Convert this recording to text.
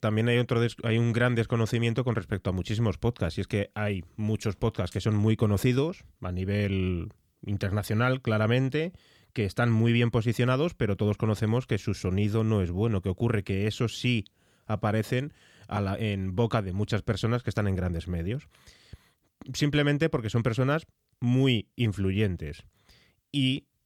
también hay, otro des- hay un gran desconocimiento con respecto a muchísimos podcasts. Y es que hay muchos podcasts que son muy conocidos a nivel internacional, claramente, que están muy bien posicionados, pero todos conocemos que su sonido no es bueno, que ocurre que esos sí aparecen a la, en boca de muchas personas que están en grandes medios. Simplemente porque son personas muy influyentes y...